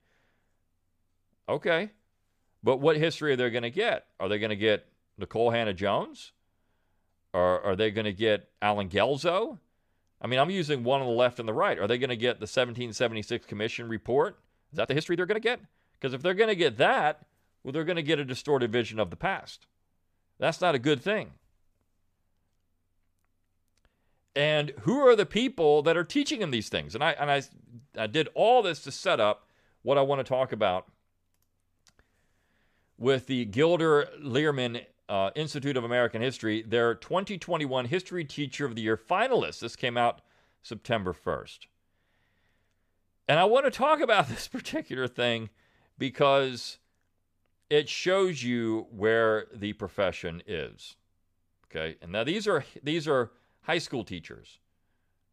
Okay, but what history are they going to get? Are they going to get Nicole Hannah Jones? Are they going to get Alan Gelzo? I mean, I'm using one on the left and the right. Are they going to get the 1776 Commission report? Is that the history they're going to get? Because if they're going to get that, well, they're going to get a distorted vision of the past. That's not a good thing. And who are the people that are teaching them these things? And I, and I, I did all this to set up what i want to talk about with the gilder learman uh, institute of american history their 2021 history teacher of the year finalists this came out september 1st and i want to talk about this particular thing because it shows you where the profession is okay and now these are these are high school teachers